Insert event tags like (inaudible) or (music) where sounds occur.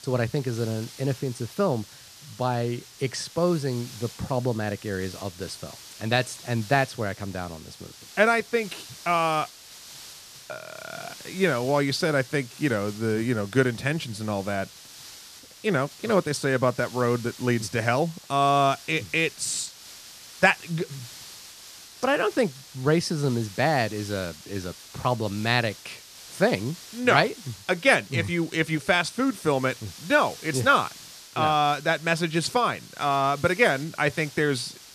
to what I think is an inoffensive film by exposing the problematic areas of this film. And that's and that's where I come down on this movie. And I think, uh, uh, you know, while you said, I think you know the you know good intentions and all that. You know, you know what they say about that road that leads to hell. Uh, it, it's that, but I don't think racism is bad. Is a is a problematic thing, no. right? Again, (laughs) if you if you fast food film it, no, it's yeah. not. Uh, yeah. That message is fine. Uh, but again, I think there's.